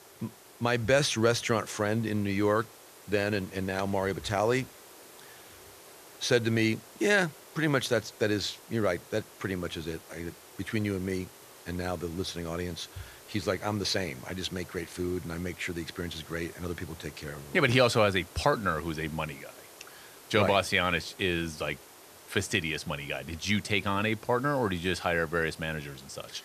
my best restaurant friend in New York then and, and now, Mario Batali, said to me, "Yeah, pretty much. That's that is. You're right. That pretty much is it. I, between you and me." and now the listening audience he's like i'm the same i just make great food and i make sure the experience is great and other people take care of it yeah but he also has a partner who's a money guy joe right. bassianish is like fastidious money guy did you take on a partner or did you just hire various managers and such